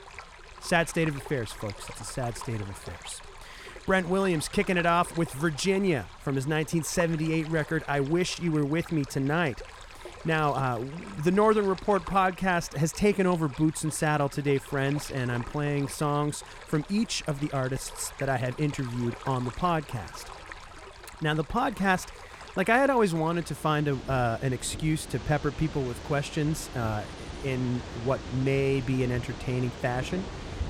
Sad state of affairs, folks. It's a sad state of affairs. Brent Williams kicking it off with Virginia from his 1978 record, I Wish You Were With Me Tonight now uh the northern Report podcast has taken over boots and saddle today friends and I'm playing songs from each of the artists that I have interviewed on the podcast now the podcast like I had always wanted to find a uh, an excuse to pepper people with questions uh, in what may be an entertaining fashion